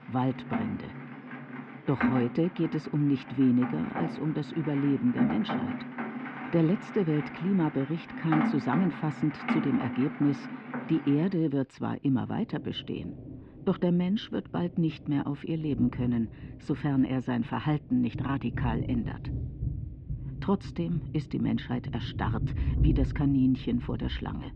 Waldbrände. Doch heute geht es um nicht weniger als um das Überleben der Menschheit. Der letzte Weltklimabericht kam zusammenfassend zu dem Ergebnis, die Erde wird zwar immer weiter bestehen, doch der Mensch wird bald nicht mehr auf ihr leben können, sofern er sein Verhalten nicht radikal ändert. Trotzdem ist die Menschheit erstarrt wie das Kaninchen vor der Schlange.